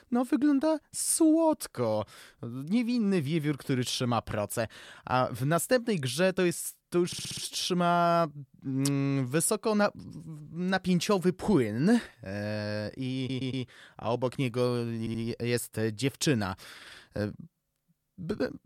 no wygląda słodko. Niewinny wiewiór, który trzyma proce. A w następnej grze to jest... Tuż już trzyma wysoko na, napięciowy płyn, e, i, a obok niego jest dziewczyna. B,